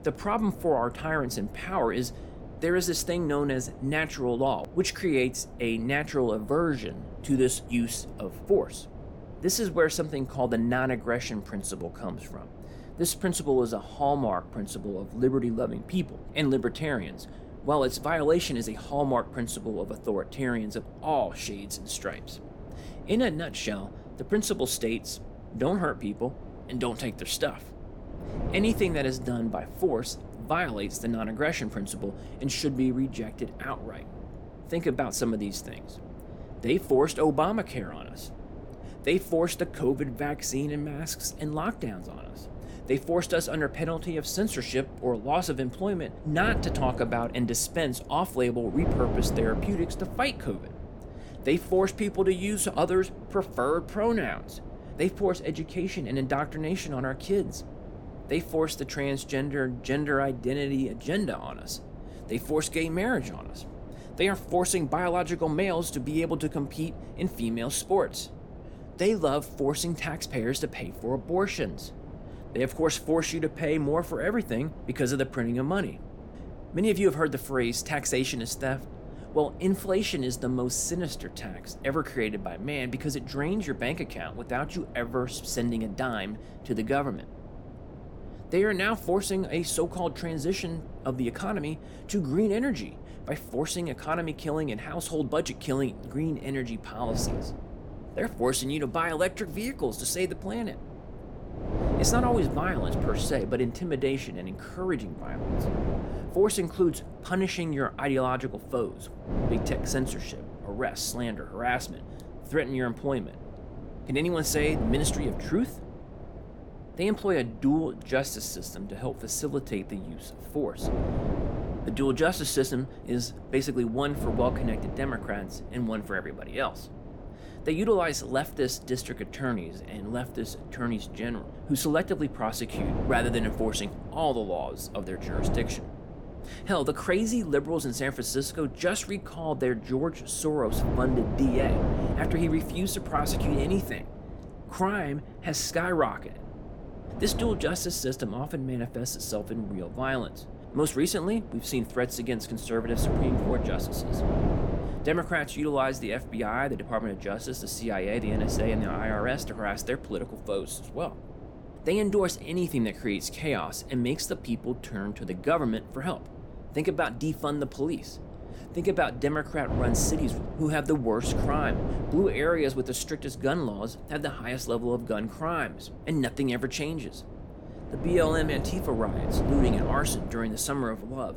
The problem for our tyrants in power is there is this thing known as natural law, which creates a natural aversion to this use of force. This is where something called the non aggression principle comes from. This principle is a hallmark principle of liberty loving people and libertarians. While well, its violation is a hallmark principle of authoritarians of all shades and stripes. In a nutshell, the principle states don't hurt people and don't take their stuff. Anything that is done by force violates the non aggression principle and should be rejected outright. Think about some of these things. They forced Obamacare on us, they forced the COVID vaccine and masks and lockdowns on us they forced us under penalty of censorship or loss of employment not to talk about and dispense off-label repurposed therapeutics to fight covid they force people to use others preferred pronouns they force education and indoctrination on our kids they force the transgender gender identity agenda on us they force gay marriage on us they are forcing biological males to be able to compete in female sports they love forcing taxpayers to pay for abortions they, of course, force you to pay more for everything because of the printing of money. Many of you have heard the phrase taxation is theft. Well, inflation is the most sinister tax ever created by man because it drains your bank account without you ever sending a dime to the government. They are now forcing a so called transition of the economy to green energy by forcing economy killing and household budget killing green energy policies. They're forcing you to buy electric vehicles to save the planet. It's not always violence per se, but intimidation and encouraging violence. Force includes punishing your ideological foes, big tech censorship, arrest, slander, harassment, threaten your employment. Can anyone say the Ministry of Truth? They employ a dual justice system to help facilitate the use of force. The dual justice system is basically one for well connected Democrats and one for everybody else. They utilize leftist district attorneys and leftist attorneys general who selectively prosecute rather than enforcing all the laws of their jurisdiction. Hell, the crazy liberals in San Francisco just recalled their George Soros funded DA after he refused to prosecute anything. Crime has skyrocketed. This dual justice system often manifests itself in real violence. Most recently, we've seen threats against conservative Supreme Court justices. Democrats utilize the FBI, the Department of Justice, the CIA, the NSA, and the IRS to harass their political foes as well. They endorse anything that creates chaos and makes the people turn to the government for help. Think about defund the police. Think about Democrat run cities who have the worst crime. Blue areas with the strictest gun laws have the highest level of gun crimes, and nothing ever changes. The BLM Antifa riots, looting, and arson during the Summer of